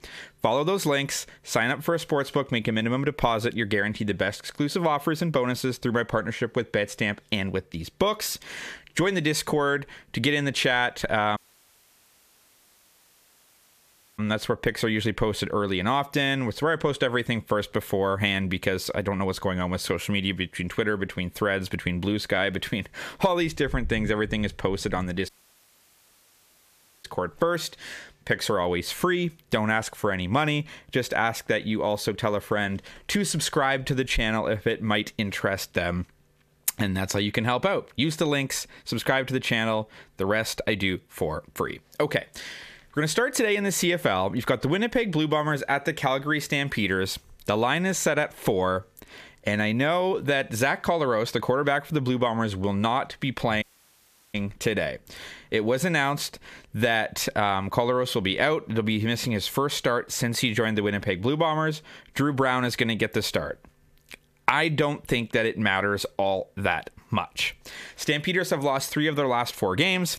follow those links sign up for a sports book make a minimum deposit you're guaranteed the best exclusive offers and bonuses through my partnership with betstamp and with these books Join the Discord to get in the chat. Um, that's where pics are usually posted early and often. That's where I post everything first beforehand because I don't know what's going on with social media between Twitter, between threads, between blue sky, between all these different things. Everything is posted on the Discord first. Pics are always free. Don't ask for any money. Just ask that you also tell a friend to subscribe to the channel if it might interest them. And that's how you can help out. Use the links, subscribe to the channel. The rest I do for free. Okay. We're going to start today in the CFL. You've got the Winnipeg Blue Bombers at the Calgary Stampeders. The line is set at four. And I know that Zach Coleros, the quarterback for the Blue Bombers, will not be playing today. It was announced that um, Coleros will be out. He'll be missing his first start since he joined the Winnipeg Blue Bombers. Drew Brown is going to get the start. I don't think that it matters all that much stampeders have lost three of their last four games